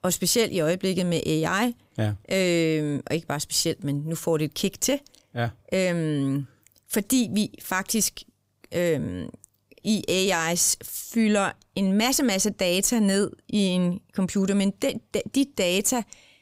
og specielt i øjeblikket med AI. Ja. Øhm, og ikke bare specielt, men nu får det et kick til. Ja. Øhm, fordi vi faktisk øhm, i AI's fylder en masse, masse data ned i en computer. Men de, de data